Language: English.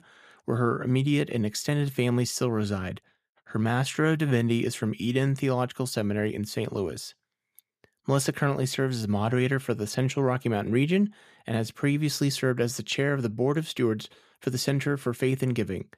Where her immediate and extended family still reside. Her Master of Divinity is from Eden Theological Seminary in St. Louis. Melissa currently serves as moderator for the Central Rocky Mountain region and has previously served as the chair of the Board of Stewards for the Center for Faith and Giving.